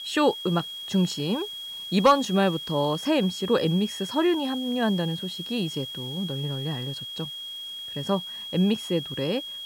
쇼 음악 중심. 이번 주말부터 새 MC로 엠믹스 서륜이 합류한다는 소식이 이제 또 널리 널리 알려졌죠. 그래서 엠믹스의 노래,